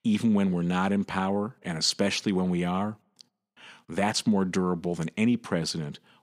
even when we're not in power, and especially when we are, that's more durable than any president